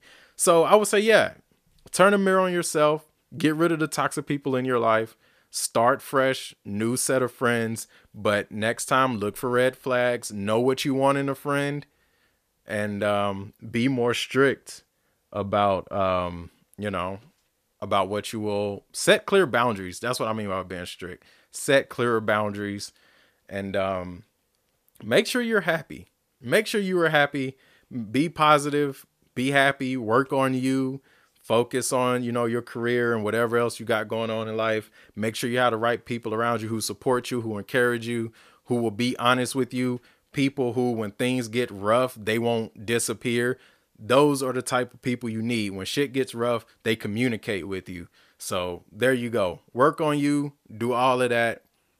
So I would say, yeah, turn the mirror on yourself. Get rid of the toxic people in your life. Start fresh, new set of friends. But next time, look for red flags. Know what you want in a friend, and um, be more strict about, um, you know, about what you will set clear boundaries. That's what I mean by being strict. Set clearer boundaries. And, um make sure you're happy, make sure you are happy, be positive, be happy, work on you, focus on you know your career and whatever else you got going on in life. make sure you have the right people around you who support you who encourage you, who will be honest with you, people who when things get rough, they won't disappear. those are the type of people you need when shit gets rough, they communicate with you, so there you go. work on you, do all of that